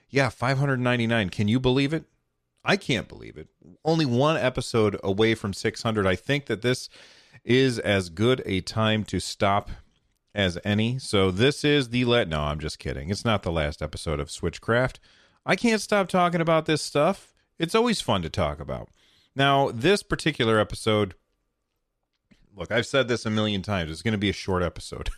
Yeah, 599. Can you believe it? I can't believe it. Only one episode away from 600. I think that this is as good a time to stop as any. So this is the let no, I'm just kidding. It's not the last episode of Switchcraft. I can't stop talking about this stuff. It's always fun to talk about. Now, this particular episode, look, I've said this a million times. It's going to be a short episode.